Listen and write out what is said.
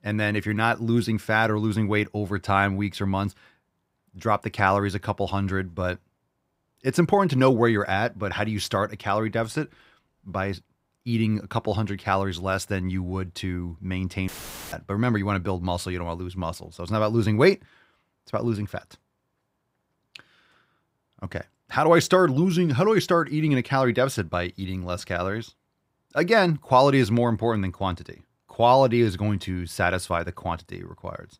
And then if you're not losing fat or losing weight over time, weeks or months, drop the calories a couple hundred. But it's important to know where you're at. But how do you start a calorie deficit? By eating a couple hundred calories less than you would to maintain at. But remember, you want to build muscle, you don't want to lose muscle. So it's not about losing weight, it's about losing fat. Okay. How do I start losing? How do I start eating in a calorie deficit by eating less calories? Again, quality is more important than quantity. Quality is going to satisfy the quantity required.